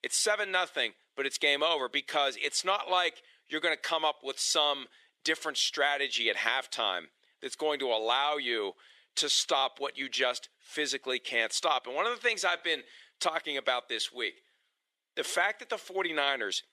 It's 7 0, but it's game over because it's not like you're going to come up with some different strategy at halftime that's going to allow you to stop what you just physically can't stop. And one of the things I've been talking about this week the fact that the 49ers